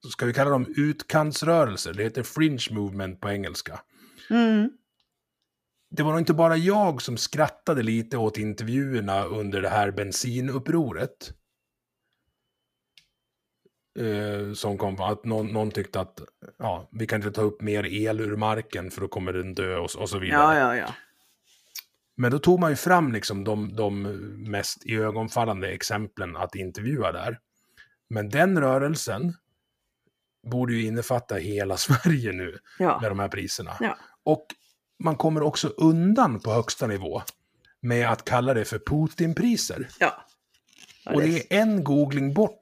så ska vi kalla dem utkantsrörelser, det heter fringe movement på engelska. Mm. Det var nog inte bara jag som skrattade lite åt intervjuerna under det här bensinupproret. Eh, som kom på att någon, någon tyckte att ja, vi kan inte ta upp mer el ur marken för då kommer den dö och, och så vidare. Ja, ja, ja. Men då tog man ju fram liksom de, de mest iögonfallande exemplen att intervjua där. Men den rörelsen borde ju innefatta hela Sverige nu ja. med de här priserna. Ja. Och man kommer också undan på högsta nivå med att kalla det för Putinpriser. Ja. Och det är en googling bort